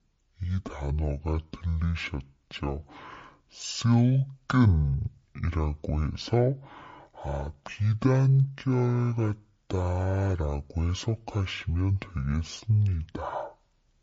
이 단어가 들리셨죠. silken이라고 해서 아, 비단결 같다 라고 해석하시면 되겠습니다.